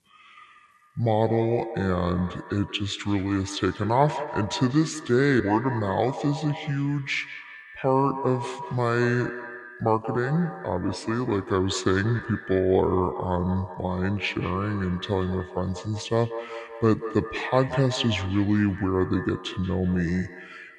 model, and it just really has taken off. And to this day, word of mouth is a huge part of my marketing. Obviously, like I was saying, people are online sharing and telling their friends and stuff, but the podcast is really where they get to know me.